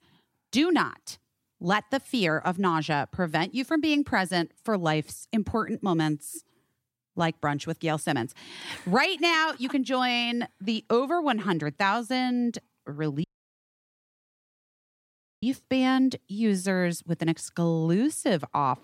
Do not let the fear of nausea prevent you from being present for life's important moments. Like brunch with Gail Simmons. Right now, you can join the over 100,000 Relief Band users with an exclusive